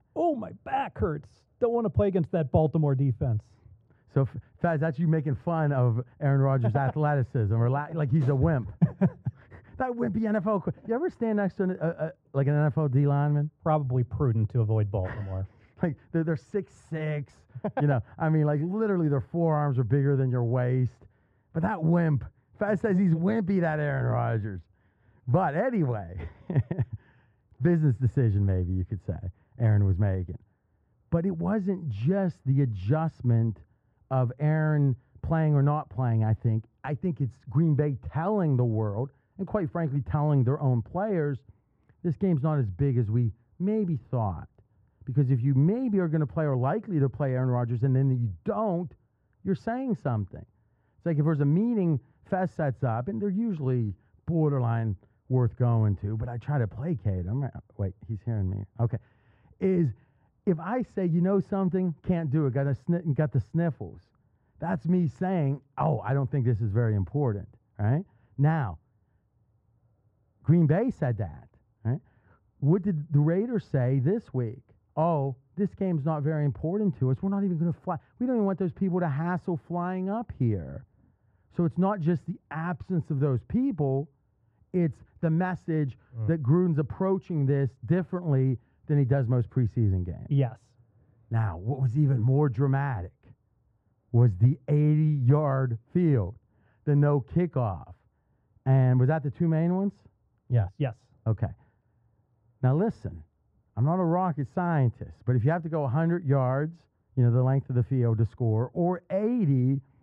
Oh, my back hurts. Don't want to play against that Baltimore defense. So, F- Faz, that's you making fun of Aaron Rodgers' athleticism, or la- like he's a wimp? that wimpy NFL. You ever stand next to an, uh, uh, like an NFL D lineman? Probably prudent to avoid Baltimore. like they're, they're six six. You know, I mean, like literally, their forearms are bigger than your waist. But that wimp Faz says he's wimpy. That Aaron Rodgers. But anyway, business decision, maybe you could say Aaron was making. But it wasn't just the adjustment of Aaron playing or not playing I think I think it's Green Bay telling the world and quite frankly telling their own players this game's not as big as we maybe thought because if you maybe are going to play or likely to play Aaron Rodgers and then you don't you're saying something It's like if there's a meeting fest sets up and they're usually borderline worth going to but I try to placate I'm right. wait he's hearing me okay is if I say you know something can't do it, got, sni- got the sniffles. That's me saying, oh, I don't think this is very important, right? Now, Green Bay said that. Right? What did the Raiders say this week? Oh, this game's not very important to us. We're not even going to fly. We don't even want those people to hassle flying up here. So it's not just the absence of those people. It's the message mm. that Gruden's approaching this differently. Than he does most preseason games. Yes. Now, what was even more dramatic was the 80 yard field, the no kickoff. And was that the two main ones? Yes. Yes. Okay. Now, listen, I'm not a rocket scientist, but if you have to go 100 yards, you know, the length of the field to score or 80, I